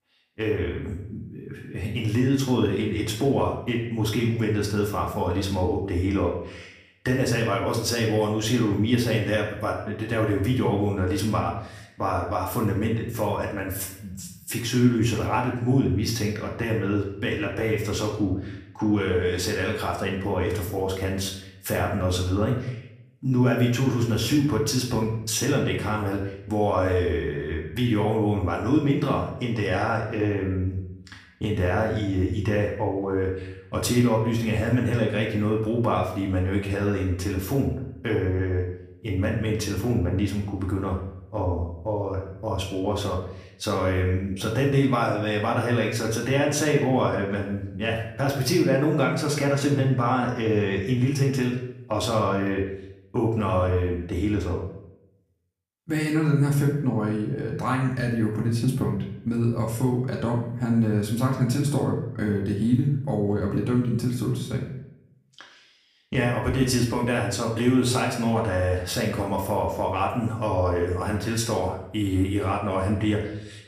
en ledetråd, en, et spor, et måske uventet sted fra, for ligesom at åbne det hele op. Den her sag var jo også en sag, hvor nu ser du, at sagen der, var, der var det jo der ligesom var, var var fundamentet for, at man fik søgeløset rettet mod en mistænkt, og dermed eller bagefter så kunne, kunne øh, sætte alle kræfter ind på at efterforske hans færden og så videre, nu er vi i 2007 på et tidspunkt, selvom det er karneval, hvor øh, videoovervågningen var noget mindre end det er øh, end det er i i dag og øh, og teleoplysninger havde man heller ikke rigtig noget brugbart fordi man jo ikke havde en telefon øh, en mand med en telefon, man ligesom kunne begynde at at, at spore. så så øh, så den del var var der heller ikke så så det er en sag hvor øh, man, ja perspektivet er at nogle gange så skal der simpelthen bare øh, en lille ting til og så øh, åbner øh, det hele så op. Hvad ender den her 15-årige øh, dreng, er det jo på det tidspunkt, med at få af dom? Han, øh, han tilstår jo øh, det hele, og, øh, og bliver dømt i en tilståelsesag. Ja, og på det tidspunkt er han så blevet 16 år, da sagen kommer for, for retten, og, øh, og han tilstår i, i retten, og han bliver